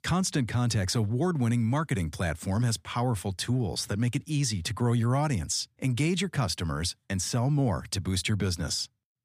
Constant Contact's award winning marketing platform has powerful tools that make it easy to grow your audience, engage your customers, and sell more to boost your business.